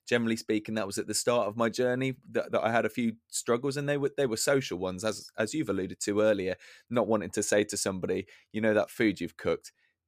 generally speaking that was at the start of my journey that, that I had a few struggles and they were they were social ones as as you've alluded to earlier not wanting to say to somebody you know that food you've cooked